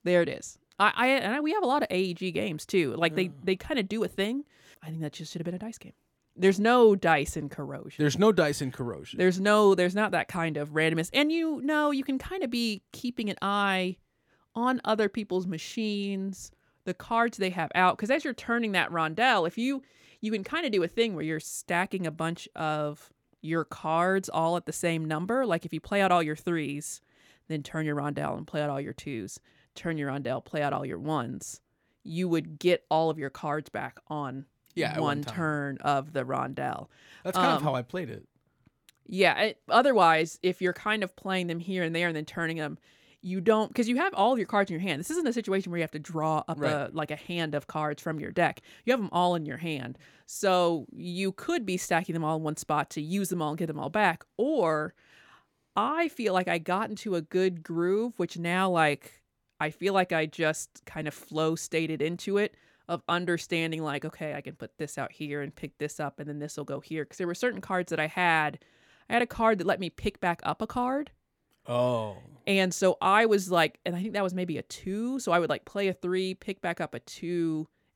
there it is I, I, and I, we have a lot of AEG games too. Like yeah. they, they kind of do a thing. I think that just should have been a dice game. There's no dice in corrosion. There's no dice in corrosion. There's no, there's not that kind of randomness. And you know, you can kind of be keeping an eye on other people's machines, the cards they have out. Cause as you're turning that rondelle, if you, you can kind of do a thing where you're stacking a bunch of your cards all at the same number. Like if you play out all your threes, then turn your rondelle and play out all your twos. Turn your rondelle, play out all your ones, you would get all of your cards back on yeah, one, one turn of the rondelle. That's kind um, of how I played it. Yeah. It, otherwise, if you're kind of playing them here and there and then turning them, you don't, because you have all of your cards in your hand. This isn't a situation where you have to draw up right. a, like a hand of cards from your deck. You have them all in your hand. So you could be stacking them all in one spot to use them all and get them all back. Or I feel like I got into a good groove, which now, like, I feel like I just kind of flow stated into it of understanding, like, okay, I can put this out here and pick this up, and then this will go here. Because there were certain cards that I had. I had a card that let me pick back up a card. Oh. And so I was like, and I think that was maybe a two. So I would like play a three, pick back up a two,